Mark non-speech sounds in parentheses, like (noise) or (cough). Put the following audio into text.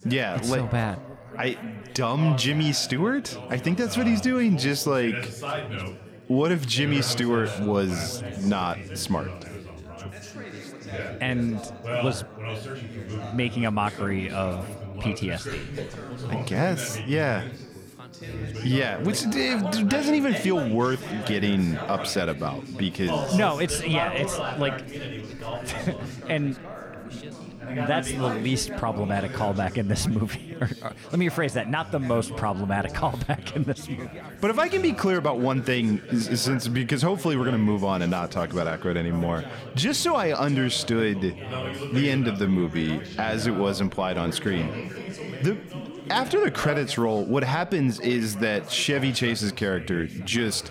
Yeah, it's like, so bad. I dumb Jimmy Stewart. I think that's what he's doing. Just like. What if Jimmy Stewart was not smart? And was making a mockery of PTSD? I guess. Yeah. Yeah. Which like, it doesn't even feel worth getting upset about because. No, it's. Yeah. It's like. (laughs) and. That's the least problematic callback in this movie. (laughs) Let me rephrase that. Not the most problematic callback in this movie. But if I can be clear about one thing since because hopefully we're going to move on and not talk about Akron anymore. Just so I understood the end of the movie as it was implied on screen. The after the credits roll, what happens is that Chevy Chase's character just